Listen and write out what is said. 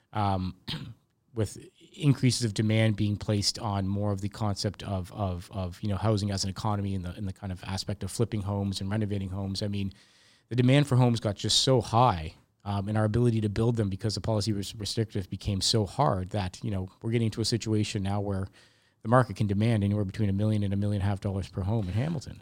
um, with increases of demand being placed on more of the concept of of, of you know housing as an economy and the in the kind of aspect of flipping homes and renovating homes. I mean, the demand for homes got just so high, um, and our ability to build them because the policy was restrictive became so hard that you know we're getting to a situation now where the market can demand anywhere between a million and a million and a half dollars per home in Hamilton.